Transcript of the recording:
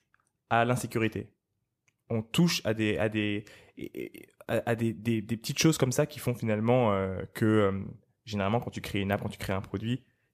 à l'insécurité. On touche à, des, à, des, à, des, à des, des, des, petites choses comme ça qui font finalement, euh, que, euh, généralement, quand tu crées une app, quand tu crées un produit,